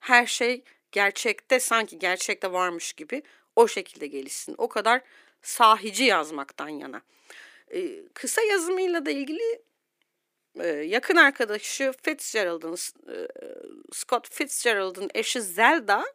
Her şey gerçekte sanki gerçekte varmış gibi o şekilde gelişsin. O kadar sahici yazmaktan yana. Ee, kısa yazımıyla da ilgili yakın arkadaşı Fitzgerald'ın, Scott Fitzgerald'ın eşi Zelda